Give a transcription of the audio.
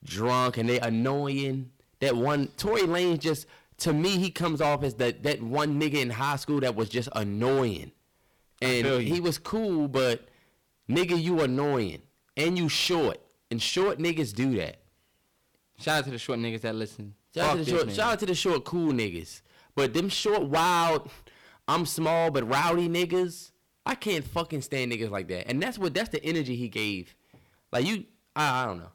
drunk and they annoying. That one Tory Lane just to me he comes off as the, that one nigga in high school that was just annoying. And I you. he was cool, but nigga, you annoying. And you short. And short niggas do that. Shout out to the short niggas that listen. Shout out, the short, niggas. shout out to the short cool niggas. But them short wild, I'm small but rowdy niggas. I can't fucking stand niggas like that. And that's what that's the energy he gave. Like you, I, I don't know.